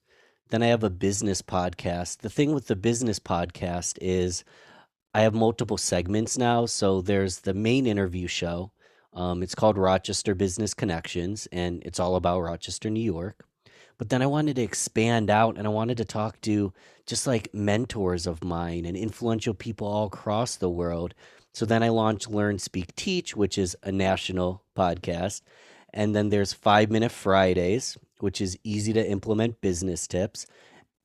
then I have a business podcast. The thing with the business podcast is I have multiple segments now. So there's the main interview show. Um it's called Rochester Business Connections and it's all about Rochester, New York. But then I wanted to expand out and I wanted to talk to just like mentors of mine and influential people all across the world. So then I launched Learn Speak Teach, which is a national podcast. And then there's 5 Minute Fridays, which is easy to implement business tips.